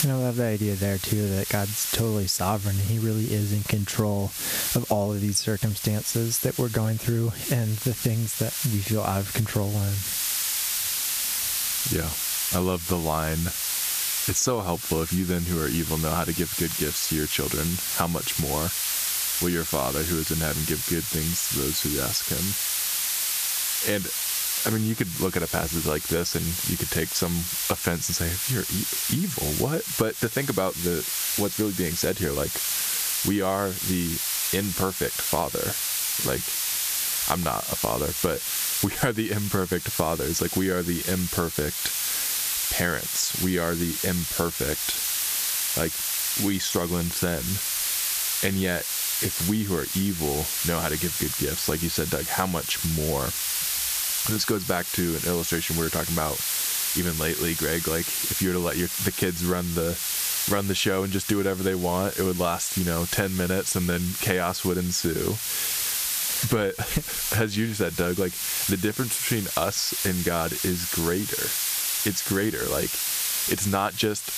And I love the idea there too that God's totally sovereign and He really is in control of all of these circumstances that we're going through and the things that we feel out of control in. Yeah, I love the line. It's so helpful. If you then, who are evil, know how to give good gifts to your children, how much more will your Father who is in heaven give good things to those who ask Him? And I mean, you could look at a passage like this and you could take some offense and say, if you're e- evil, what? But to think about the what's really being said here, like, we are the imperfect father. Like, I'm not a father, but we are the imperfect fathers. Like, we are the imperfect parents. We are the imperfect. Like, we struggle in sin. And yet, if we who are evil know how to give good gifts, like you said, Doug, how much more? this goes back to an illustration we were talking about even lately greg like if you were to let your, the kids run the run the show and just do whatever they want it would last you know 10 minutes and then chaos would ensue but as you said doug like the difference between us and god is greater it's greater like it's not just